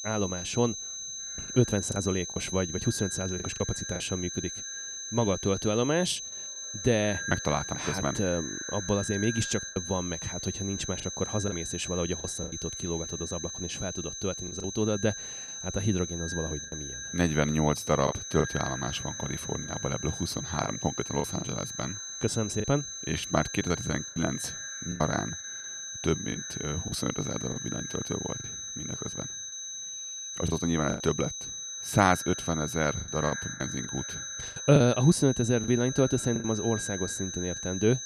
állomáson 50%-os vagy, vagy 25%-os kapacitással működik maga a töltőállomás, de Megtaláltam közben. Hát, euh, abból azért mégiscsak több van meg, hát hogyha nincs más, akkor hazamész és valahogy a hosszabbított kilógatod az ablakon és fel tudod tölteni az autódat, de hát a hidrogén az valahogy nem ilyen. 48 darab töltőállomás van Kaliforniában, ebből 23 konkrétan Los Angelesben, Köszönöm szépen. És már 2019 nyarán több mint 25 ezer darab villanytöltő volt mindeközben. Azóta nyilván ez több lett. 150 ezer darab benzinkút. A 25 ezer villanytöltő szerintem az országos szinten értendő.